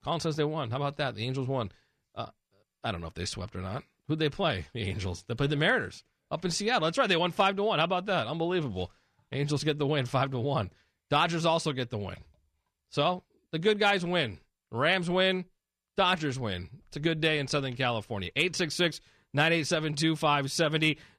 colin says they won how about that the angels won uh, i don't know if they swept or not who'd they play the angels they played the mariners up in seattle that's right they won five to one how about that unbelievable angels get the win five to one dodgers also get the win so the good guys win Rams win, Dodgers win. It's a good day in Southern California.